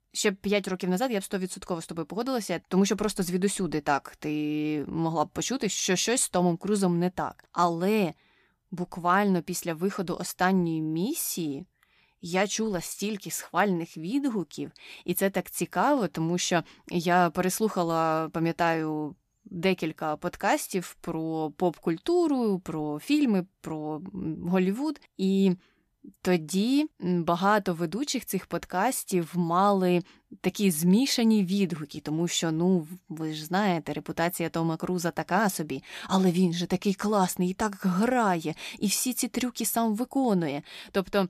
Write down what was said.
ще п'ять років назад я б 100% з тобою погодилася, тому що просто звідусюди так ти могла б почути, що щось з Томом Крузом не так. Але... Буквально після виходу останньої місії я чула стільки схвальних відгуків, і це так цікаво, тому що я переслухала, пам'ятаю, декілька подкастів про поп культуру, про фільми, про Голлівуд, і. Тоді багато ведучих цих подкастів мали такі змішані відгуки, тому що, ну, ви ж знаєте, репутація Тома Круза така собі, але він же такий класний і так грає, і всі ці трюки сам виконує. Тобто